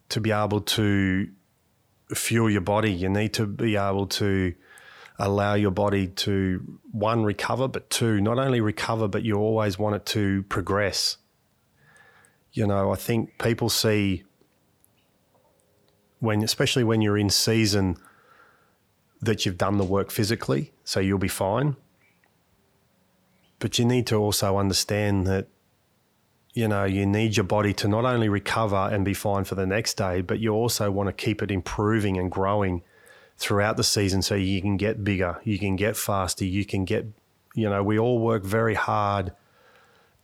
to be able to fuel your body. You need to be able to allow your body to, one, recover, but two, not only recover, but you always want it to progress. You know, I think people see when, especially when you're in season, that you've done the work physically, so you'll be fine. But you need to also understand that. You know, you need your body to not only recover and be fine for the next day, but you also want to keep it improving and growing throughout the season so you can get bigger, you can get faster, you can get, you know, we all work very hard